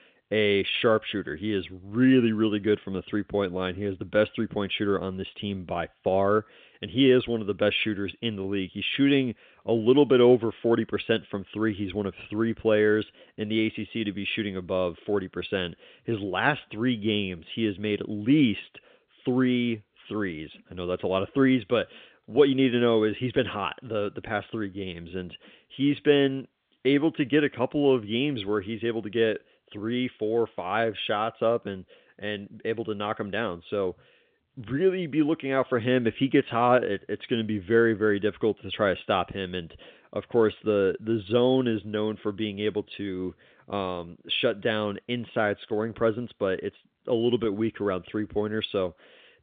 a sharpshooter he is really really good from the three point line he is the best three point shooter on this team by far and he is one of the best shooters in the league he's shooting a little bit over 40% from three he's one of three players in the acc to be shooting above 40% his last three games he has made at least three threes i know that's a lot of threes but what you need to know is he's been hot the, the past three games and he's been able to get a couple of games where he's able to get three four five shots up and and able to knock them down so really be looking out for him if he gets hot it, it's going to be very very difficult to try to stop him and of course the the zone is known for being able to um shut down inside scoring presence but it's a little bit weak around three pointers so